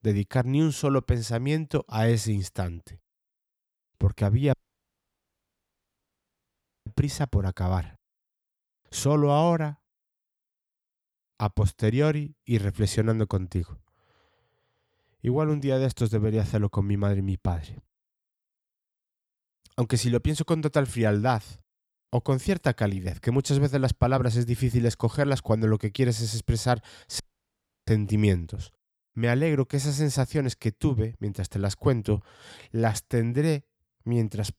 dedicar ni un solo pensamiento a ese instante. Porque había prisa por acabar. Solo ahora, a posteriori y reflexionando contigo. Igual un día de estos debería hacerlo con mi madre y mi padre. Aunque si lo pienso con total frialdad o con cierta calidez, que muchas veces las palabras es difícil escogerlas cuando lo que quieres es expresar sentimientos, me alegro que esas sensaciones que tuve mientras te las cuento, las tendré mientras